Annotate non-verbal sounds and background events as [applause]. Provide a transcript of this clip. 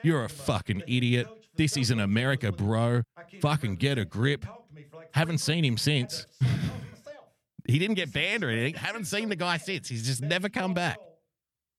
you're a fucking idiot this is an America bro. Fucking get a grip. Haven't seen him since. [laughs] [laughs] he didn't get banned or anything. Haven't seen the guy since. He's just never come back.